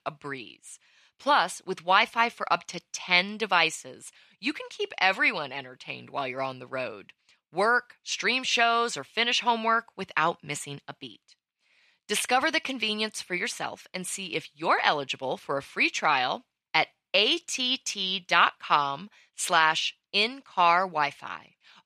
a breeze. Plus, with Wi-Fi for up to 10 devices, you can keep everyone entertained while you're on the road. Work, stream shows, or finish homework without missing a beat. Discover the convenience for yourself and see if you're eligible for a free trial at att.com slash in-car Wi-Fi.